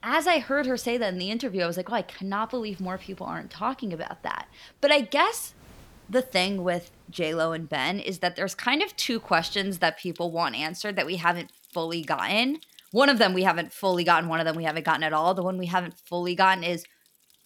as i heard her say that in the interview i was like oh i cannot believe more people aren't talking about that but i guess the thing with JLo and Ben is that there's kind of two questions that people want answered that we haven't fully gotten. One of them we haven't fully gotten, one of them we haven't gotten at all. The one we haven't fully gotten is